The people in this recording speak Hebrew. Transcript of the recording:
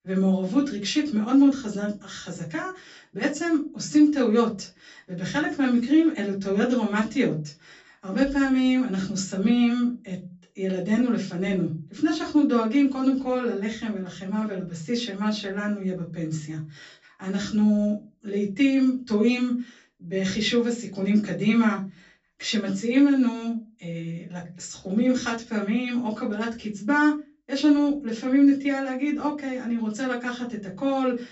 ומעורבות רגשית מאוד מאוד חזק, חזקה, בעצם עושים טעויות. ובחלק מהמקרים אלו טעויות דרמטיות. הרבה פעמים אנחנו שמים את ילדינו לפנינו, לפני שאנחנו דואגים קודם כל ללחם ולחמאה ולבסיס שמה שלנו יהיה בפנסיה. אנחנו לעיתים טועים בחישוב הסיכונים קדימה. כשמציעים לנו אה, סכומים חד פעמים או קבלת קצבה, יש לנו לפעמים נטייה להגיד, אוקיי, אני רוצה לקחת את הכל,